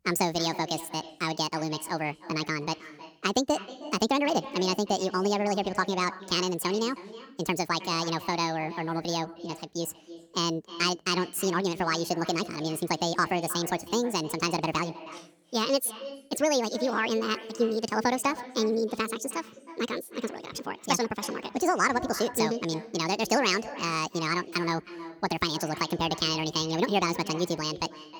I am so video focused that I would get a Lumix over a Nikon. But, I think that I think they're underrated. I mean, I think that you only ever really hear people talking about. Canon and Sony now in terms of like uh, you know, photo or, or normal video, you know, type use. And I I don't see an argument for why you shouldn't look at Nikon. I mean, it seems like they offer the same sorts of things and sometimes at a better value. Yeah, and it's it's really like if you are in that, like you need the telephoto stuff and you need the fast action stuff. Nikon's, Nikon's a really good option for it, especially yeah. in the professional market, which is a lot of what people shoot. So, mm-hmm. I mean, you know, they're they're still around. Uh, you know, I don't I don't know what their financials look like compared to Canon or anything. You know, we don't hear about them as much on YouTube land, but